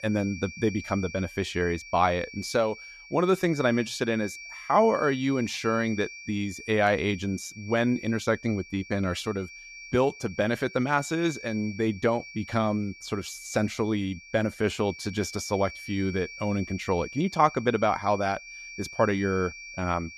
and then the, they become the beneficiaries by it. And so one of the things that I'm interested in is how are you ensuring that these AI agents, when intersecting with Deepin, are sort of built to benefit the masses, and they don't become sort of centrally beneficial to just a select few that own and control it. Can you talk a bit about how that is part of your um,